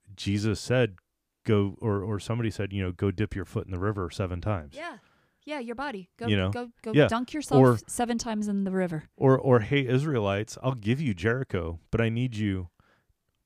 Jesus said go or or somebody said you know go dip your foot in the river seven times yeah. Yeah, your body. go, you know? go, go yeah. dunk yourself or, seven times in the river. Or, or hey, Israelites, I'll give you Jericho, but I need you